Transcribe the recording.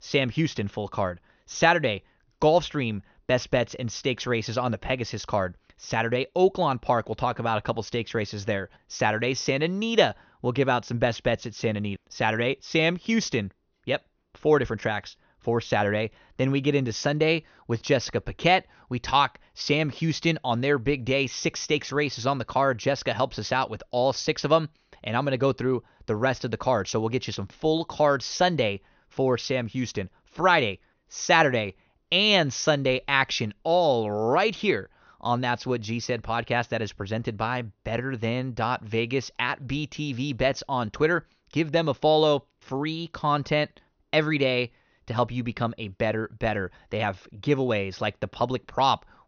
Sam Houston full card. Saturday Gulfstream best bets and stakes races on the Pegasus card. Saturday Oakland Park, we'll talk about a couple stakes races there. Saturday Santa Anita, we'll give out some best bets at Santa Anita. Saturday Sam Houston. Yep, four different tracks. For Saturday. Then we get into Sunday with Jessica Paquette. We talk Sam Houston on their big day, six stakes races on the card. Jessica helps us out with all six of them. And I'm going to go through the rest of the cards. So we'll get you some full card Sunday for Sam Houston, Friday, Saturday, and Sunday action all right here on That's What G Said podcast that is presented by BetterThan.Vegas at BTVBets on Twitter. Give them a follow, free content every day. To help you become a better, better, they have giveaways like the public prop,